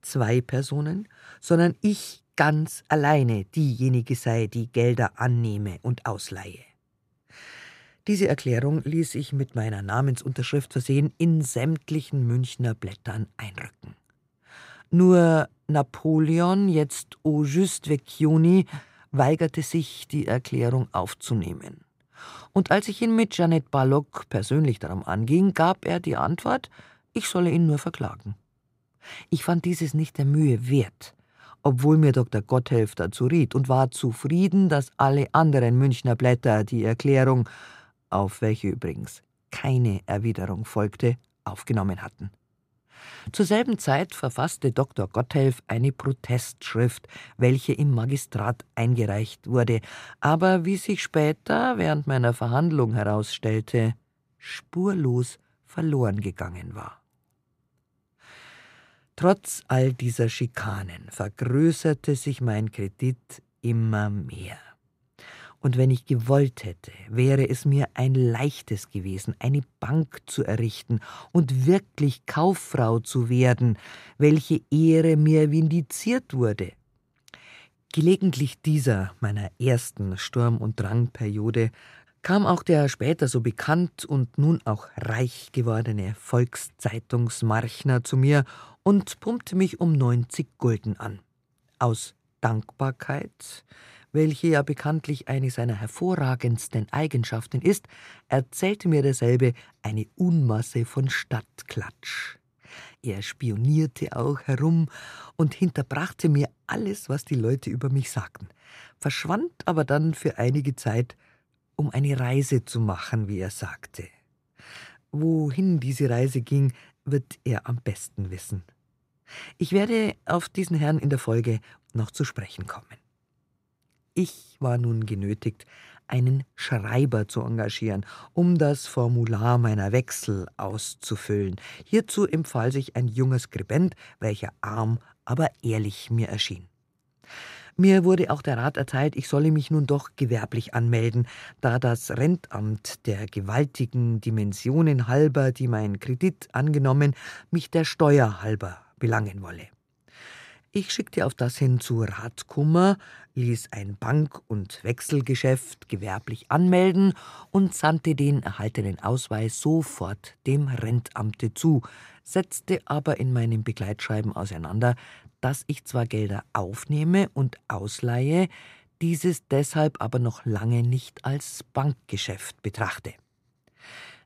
zwei Personen, sondern ich ganz alleine diejenige sei, die Gelder annehme und ausleihe. Diese Erklärung ließ ich mit meiner Namensunterschrift versehen in sämtlichen Münchner Blättern einrücken. Nur Napoleon, jetzt au juste Vecchioni, weigerte sich die Erklärung aufzunehmen. Und als ich ihn mit Janet Barlock persönlich darum anging, gab er die Antwort, ich solle ihn nur verklagen. Ich fand dieses nicht der Mühe wert, obwohl mir Dr. Gotthelf dazu riet und war zufrieden, dass alle anderen Münchner Blätter die Erklärung, auf welche übrigens keine Erwiderung folgte, aufgenommen hatten. Zur selben Zeit verfasste Dr. Gotthelf eine Protestschrift, welche im Magistrat eingereicht wurde, aber wie sich später während meiner Verhandlung herausstellte, spurlos verloren gegangen war. Trotz all dieser Schikanen vergrößerte sich mein Kredit immer mehr. Und wenn ich gewollt hätte, wäre es mir ein Leichtes gewesen, eine Bank zu errichten und wirklich Kauffrau zu werden, welche Ehre mir vindiziert wurde. Gelegentlich dieser meiner ersten Sturm und Drangperiode Kam auch der später so bekannt und nun auch reich gewordene Volkszeitungsmarchner zu mir und pumpte mich um 90 Gulden an. Aus Dankbarkeit, welche ja bekanntlich eine seiner hervorragendsten Eigenschaften ist, erzählte mir derselbe eine Unmasse von Stadtklatsch. Er spionierte auch herum und hinterbrachte mir alles, was die Leute über mich sagten, verschwand aber dann für einige Zeit um eine Reise zu machen, wie er sagte. Wohin diese Reise ging, wird er am besten wissen. Ich werde auf diesen Herrn in der Folge noch zu sprechen kommen. Ich war nun genötigt, einen Schreiber zu engagieren, um das Formular meiner Wechsel auszufüllen. Hierzu empfahl sich ein junger Skribent, welcher arm, aber ehrlich mir erschien. Mir wurde auch der Rat erteilt, ich solle mich nun doch gewerblich anmelden, da das Rentamt der gewaltigen Dimensionen halber, die mein Kredit angenommen, mich der Steuer halber belangen wolle. Ich schickte auf das hin zu Ratkummer ließ ein Bank- und Wechselgeschäft gewerblich anmelden und sandte den erhaltenen Ausweis sofort dem Rentamte zu, setzte aber in meinem Begleitschreiben auseinander, dass ich zwar Gelder aufnehme und ausleihe, dieses deshalb aber noch lange nicht als Bankgeschäft betrachte.